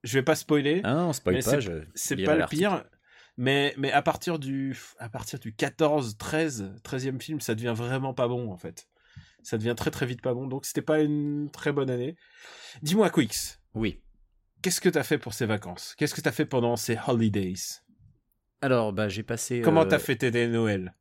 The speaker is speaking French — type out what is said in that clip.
je, vais pas spo... je vais pas spoiler, ah, non, on spoil pas, c'est... je. c'est pas l'article. le pire... Mais, mais à partir du à partir du quatorze 13, treize film ça devient vraiment pas bon en fait ça devient très très vite pas bon donc c'était pas une très bonne année dis-moi Quicks oui qu'est-ce que t'as fait pour ces vacances qu'est-ce que t'as fait pendant ces holidays alors bah j'ai passé comment euh... t'as fêté des Noël